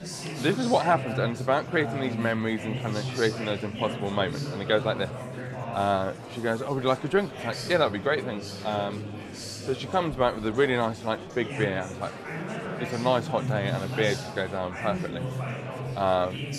this is what happens, and it's about creating these memories and kind of creating those impossible moments. And it goes like this: uh, She goes, "Oh, would you like a drink?" It's like, "Yeah, that'd be great, thanks." Um, so she comes back with a really nice, like, big beer, and it's like, it's a nice hot day, and a beer just go down perfectly. Um,